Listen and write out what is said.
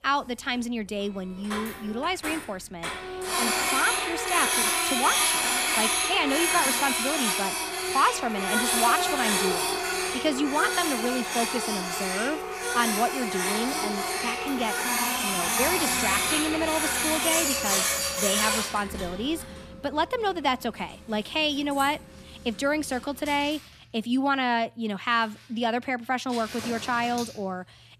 out the times in your day when you utilize reinforcement and prompt your staff to, to watch you. Like, hey, I know you've got responsibilities, but pause for a minute and just watch what I'm doing because you want them to really focus and observe on what you're doing. And that can get you know very distracting in the middle of a school day because they have responsibilities but let them know that that's okay like hey you know what if during circle today if you want to you know have the other paraprofessional work with your child or